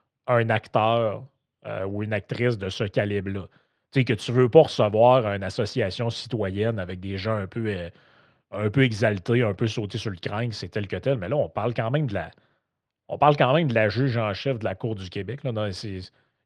un acteur euh, ou une actrice de ce calibre là, tu sais que tu veux pas recevoir une association citoyenne avec des gens un peu euh, un peu exaltés, un peu sautés sur le crâne, c'est tel que tel, mais là on parle quand même de la on parle quand même de la juge en chef de la cour du Québec là,